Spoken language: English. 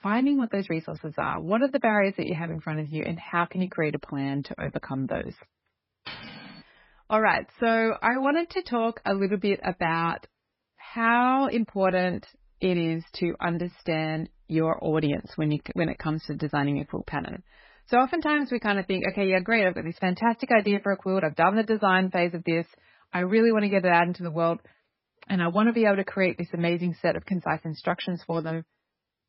finding what those resources are. What are the barriers that you have in front of you and how can you create a plan to overcome those? all right so i wanted to talk a little bit about how important it is to understand your audience when you when it comes to designing a quilt pattern so oftentimes we kind of think okay yeah great i've got this fantastic idea for a quilt i've done the design phase of this i really want to get it out into the world and i want to be able to create this amazing set of concise instructions for them